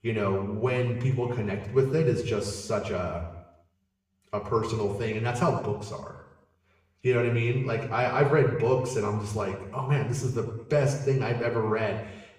you know when people connected with it is just such a a personal thing and that's how books are you know what i mean like i i've read books and i'm just like oh man this is the best thing i've ever read